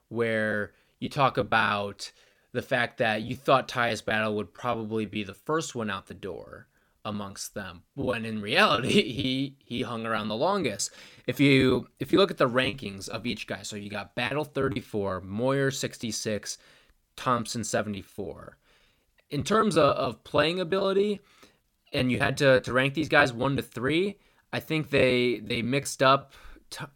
where you talk about the fact that you thought Tyus Battle would probably be the first one out the door amongst them, when in reality he he hung around the longest. If you if you look at the rankings of each guy, so you got Battle 34, Moyer 66, Thompson 74. In terms of, of playing ability, and you had to, to rank these guys one to three. I think they, they mixed up